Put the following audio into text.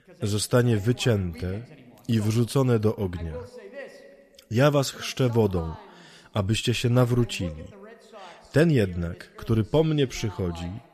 zostanie wycięte i wrzucone do ognia. Ja was chrzczę wodą, abyście się nawrócili. Ten jednak, który po mnie przychodzi,